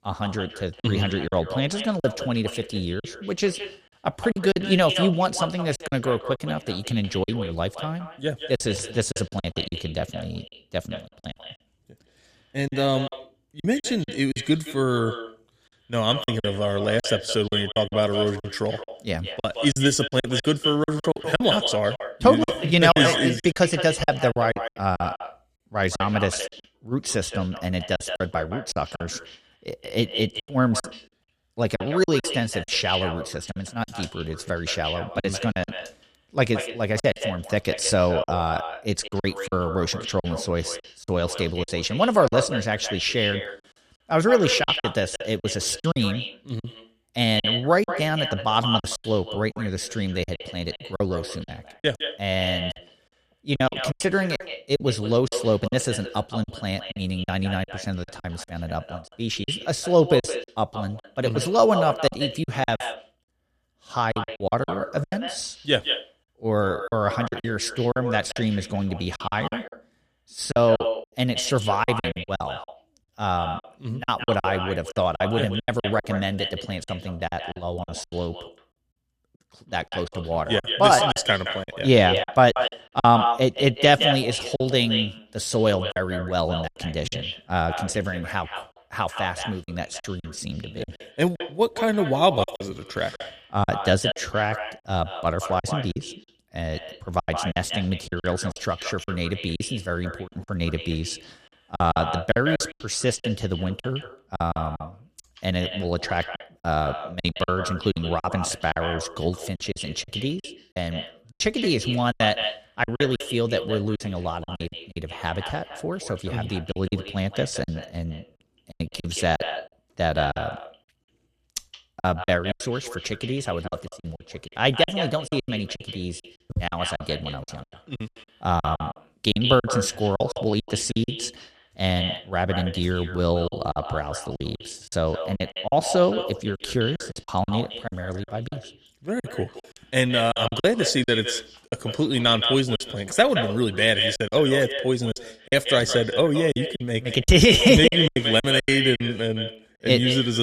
to 300 mm-hmm. year old plants it's going to live 20 to 50 years which is a pretty good, you know. If you want something that's going to grow quick enough that you can enjoy in your lifetime, yeah, this is yeah. this is a plant that you can definitely definitely plant. Yeah. And, um, you mentioned it was good for no, I'm thinking of our last episode when you're talking about erosion control, yeah. But is this a plant that's good for erosion control? Hemlocks are totally, you, you know, it, is, because it does have the right, uh, rhizomatous root system and it does spread by root suckers, it, it, it forms. Like a really extensive shallow root system. It's not deep root. It's very shallow, but mm-hmm. it's gonna, like it's like I said, form thickets. So uh, it's great for erosion control and soil soil stabilization. One of our listeners actually shared. I was really shocked at this. It was a stream, mm-hmm. and right down at the bottom of the slope, right near the stream, they had planted grow low sumac. Yeah, and you know, considering it. It was low slope, and this is an upland plant, meaning ninety nine percent of the time is found in upland species. A slope is upland, but it mm-hmm. was low enough that if you have high water events, yeah, or or a hundred year storm, that stream is going to be higher. So, and it's surviving well. Um, mm-hmm. Not what I would have thought. I would yeah. have never recommended to plant something that low on a slope, that close to water. Yeah, but this, this kind of plant. Yeah, yeah but. Um, it it definitely is holding the soil very well in that condition, uh, considering how how fast moving that stream seemed to be. Okay. And what kind of wildlife does it attract? Uh, it does attract uh, butterflies and bees. It provides nesting materials and structure for native bees. It's very important for native bees. Uh, the berries persist into the winter, um, and it will attract uh, many birds, including robins, sparrows, goldfinches, and chickadees. And chickadee is one that I really feel that we're losing a lot of na- native habitat for. So, if you mm-hmm. have the ability to plant this, and and, and it gives that that uh, a berry source for chickadees, I would love to see more chickadees. I definitely don't see as many chickadees now as I did when I was younger. Mm-hmm. Um, game birds and squirrels will eat the seeds, and rabbit and deer will uh, browse the leaves. So, and it also, if you're curious, it's pollinated primarily by bees. Very cool, and uh, I'm glad to see that it's. A completely non-poisonous plant because that would have been really bad if you said oh yeah it's poisonous after i said oh yeah you can make, make a tea. you can make lemonade and and, and it, use it as